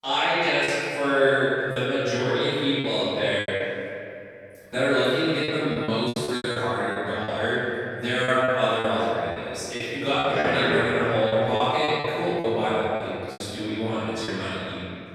I just for the majority of people out there that are looking to get the most for their hard-earned dollar, there are other alternatives. If you got the I money agree. burning a hole in your pocket, cool, go buy that. Like, just do what you want. It's your money. You